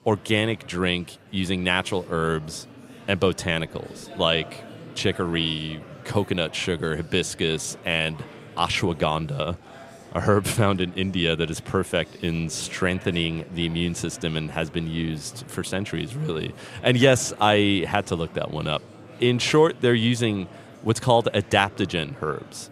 organic drink using natural herbs and botanicals like chicory, coconut sugar, hibiscus, and ashwagandha, a herb found in India that is perfect in strengthening the immune system and has been used for centuries. Really, and yes, I had to look that one up in short they're using what's called adaptogen herbs